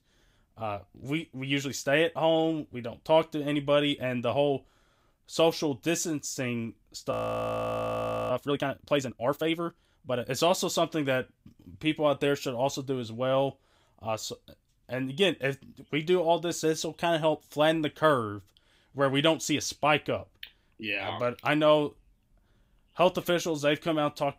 we we usually stay at home we don't talk to anybody and the whole social distancing stuff really kind of plays in our favor but uh, it's also something that people out there should also do as well uh, so, and again if we do all this this will kind of help flatten the curve where we don't see a spike up yeah uh, but i know health officials they've come out and